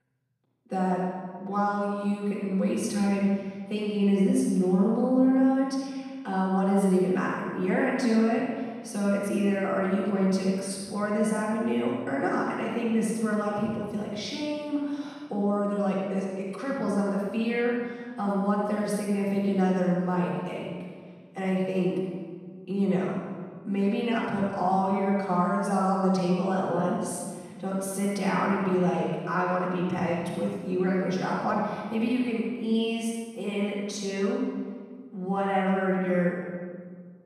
that while you can waste time thinking, is this normal or not? Uh, what does it even matter? You're into it. So it's either are you going to explore this avenue or not? And I think this is where a lot of people feel like shame, or they're like this. It cripples them the fear of what their significant other might think. And I think you know maybe not put all your cards out on the table at once don't sit down and be like i want to be pegged with you wearing a strap on maybe you can ease into whatever your